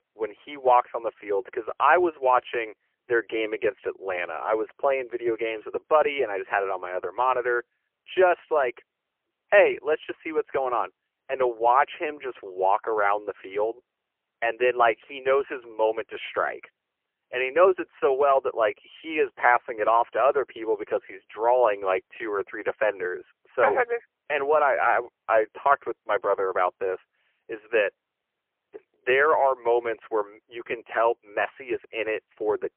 when he walks on the field because i was watching their game against atlanta i was playing video games with a buddy and i just had it on my other monitor just like hey let's just see what's going on and to watch him just walk around the field and then like he knows his moment to strike and he knows it so well that like he is passing it off to other people because he's drawing like two or three defenders so 100. and what I, I i talked with my brother about this is that there are moments where you can tell Messi is in it for the